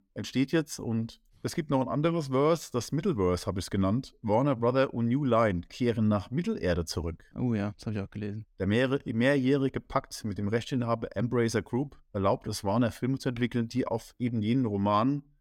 entsteht jetzt und es gibt noch ein anderes Verse, das Middleverse, habe ich es genannt. Warner Brother und New Line kehren nach Mittelerde zurück. Oh ja, das habe ich auch gelesen. Der mehrere, mehrjährige Pakt mit dem Rechthinhaber Embracer Group erlaubt es, Warner Filme zu entwickeln, die auf eben jenen Romanen,